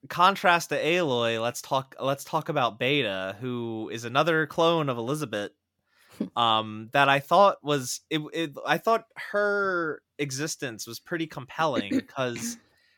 Contrast to Aloy, let's talk. Let's talk about Beta, who is another clone of Elizabeth. Um, that I thought was, it, it, I thought her existence was pretty compelling because